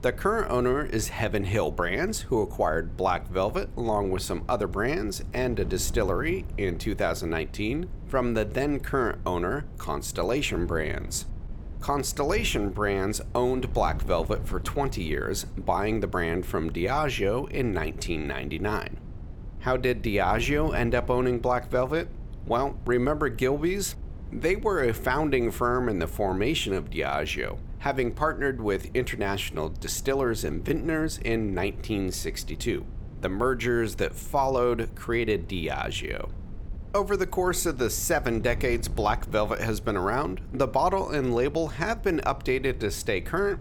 The current owner is Heaven Hill Brands, who acquired Black Velvet along with some other brands and a distillery in 2019 from the then current owner, Constellation Brands. Constellation Brands owned Black Velvet for 20 years, buying the brand from Diageo in 1999. How did Diageo end up owning Black Velvet? Well, remember Gilby's? They were a founding firm in the formation of Diageo. Having partnered with international distillers and vintners in 1962. The mergers that followed created Diageo. Over the course of the seven decades Black Velvet has been around, the bottle and label have been updated to stay current,